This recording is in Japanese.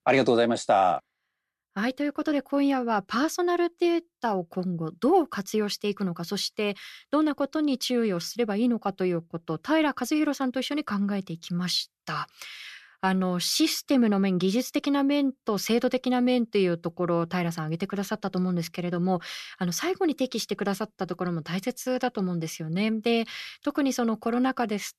ありがとうございました。はい。ということで、今夜はパーソナルデータを今後どう活用していくのか、そしてどんなことに注意をすればいいのかということを、平和弘さんと一緒に考えていきました。あの、システムの面、技術的な面と制度的な面というところを平さん挙げてくださったと思うんですけれども、あの、最後に提起してくださったところも大切だと思うんですよね。で、特にそのコロナ禍です